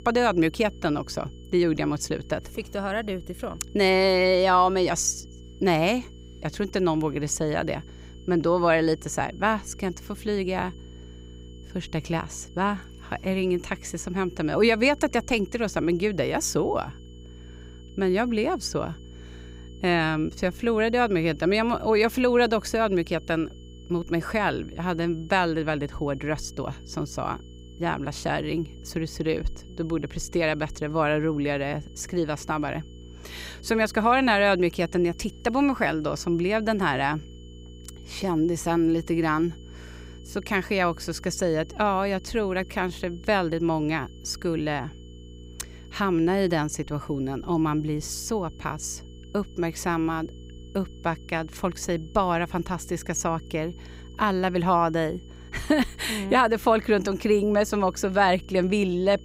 ödmjukheten också, det gjorde jag mot slutet. Fick du höra det utifrån? Nej, ja, men jag, nej jag tror inte någon vågade säga det. Men då var det lite så här, va? ska jag inte få flyga första klass? Va? Är det ingen taxi som hämtar mig? Och jag vet att jag tänkte då, men gud, är jag så? Men jag blev så. Ehm, så jag förlorade ödmjukheten. Men jag, och jag förlorade också ödmjukheten mot mig själv. Jag hade en väldigt, väldigt hård röst då som sa, jävla kärring, så du ser ut. Du borde prestera bättre, vara roligare, skriva snabbare. Så om jag ska ha den här ödmjukheten när jag tittar på mig själv då, som blev den här äh, kändisen lite grann så kanske jag också ska säga att ja, jag tror att kanske väldigt många skulle hamna i den situationen om man blir så pass uppmärksammad, uppbackad. Folk säger bara fantastiska saker. Alla vill ha dig. Mm. Jag hade folk runt omkring mig som också verkligen ville